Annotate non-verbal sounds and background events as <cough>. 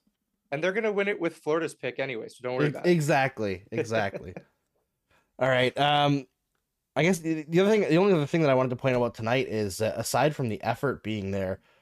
And they're going to win it with Florida's pick anyway, so don't worry about it. Exactly, exactly. <laughs> All right. Um, I guess the other thing—the only other thing that I wanted to point out about tonight is, uh, aside from the effort being there,